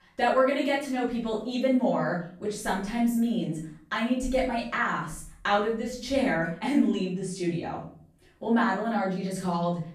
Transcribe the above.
that we're going to get to know people even more which sometimes means I need to get my ass out of this chair and leave the studio. Well, Madeline RG just called